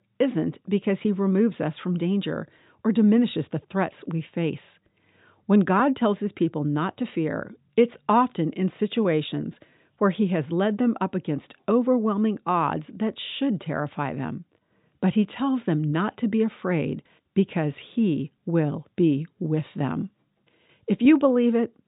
isn't because he removes us from danger or diminishes the threats we face. When God tells his people not to fear, it's often in situations where he has led them up against overwhelming odds that should terrify them but he tells them not to be afraid because he will be with them if you believe it